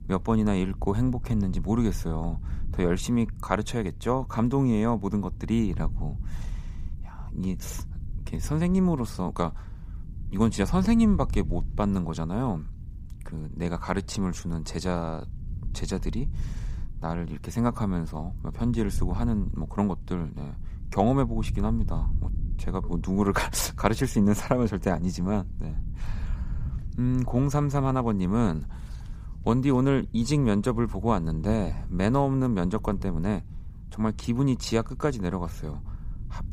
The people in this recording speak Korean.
몇 번이나 읽고 행복했는지 모르겠어요. 더 열심히 가르쳐야겠죠. 감동이에요, 모든 것들이라고. 야, 이 선생님으로서, 그러니까 이건 진짜 선생님밖에 못 받는 거잖아요. 그 내가 가르침을 주는 제자 제자들이 나를 이렇게 생각하면서 편지를 쓰고 하는 뭐 그런 것들 네. 경험해 보고 싶긴 합니다. 뭐 제가 뭐 누구를 가르칠 수 있는 사람은 절대 아니지만 네. 음, 033 하나 번님은 원디 오늘 이직 면접을 보고 왔는데 매너 없는 면접관 때문에 정말 기분이 지하 끝까지 내려갔어요.